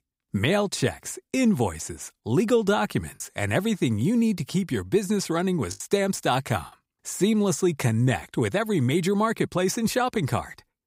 Mail checks, invoices, legal documents, and everything you need to keep your business running with Stamps.com seamlessly connect with every major marketplace and shopping cart.